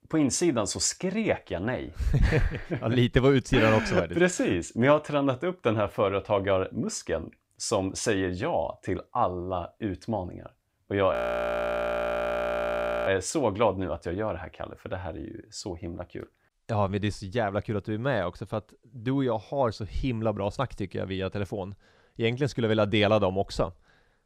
på insidan så skrek jag nej. ja, lite på utsidan också. Väldigt. Precis. Men jag har tränat upp den här företagarmuskeln som säger ja till alla utmaningar. Och jag är så glad nu att jag gör det här, Kalle. för det här är ju så himla kul. Ja, men det är så jävla kul att du är med också, för att du och jag har så himla bra snack tycker jag via telefon. Egentligen skulle jag vilja dela dem också.